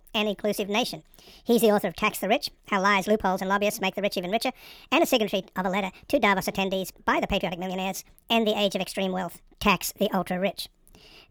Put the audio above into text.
and inclusive nation? He's the author of Tax the Rich How Lies, Loopholes, and Lobbyists Make the Rich Even Richer, and a signatory of a letter to Davos attendees by the Patriotic Millionaires and the Age of Extreme Wealth Tax the Ultra Rich.